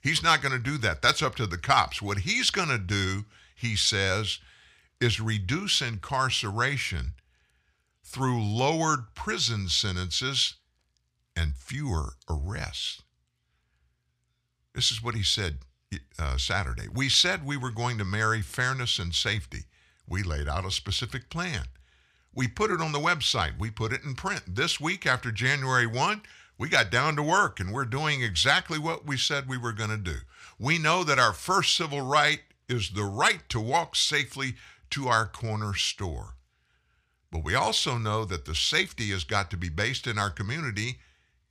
He's not going to do that. That's up to the cops. What he's going to do, he says, is reduce incarceration through lowered prison sentences and fewer arrests. This is what he said uh, Saturday. We said we were going to marry fairness and safety. We laid out a specific plan. We put it on the website. We put it in print. This week after January 1, we got down to work and we're doing exactly what we said we were going to do. We know that our first civil right is the right to walk safely to our corner store. But we also know that the safety has got to be based in our community